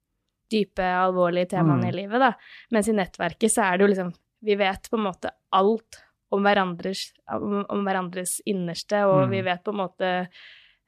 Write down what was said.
dype, alvorlige temaene mm. i livet, da. Mens i nettverket så er det jo liksom vi vet på en måte alt om hverandres, om, om hverandres innerste, og mm. vi vet på en måte eh,